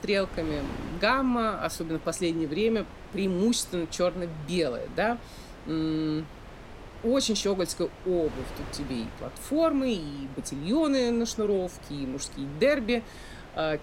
гамма, особенно в последнее время, преимущественно черно-белые, да, очень щегольская обувь. Тут тебе и платформы, и ботильоны на шнуровки, и мужские дерби.